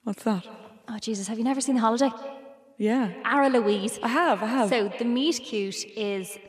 What's that? Oh, Jesus. Have you never seen the holiday? Yeah. Ara Louise. I have. I have. So, the meet cute is